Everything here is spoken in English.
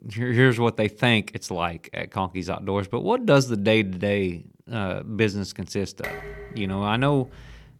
here's here, here's what they think it's like at Conky's Outdoors. But what does the day-to-day uh, business consist of? You know, I know.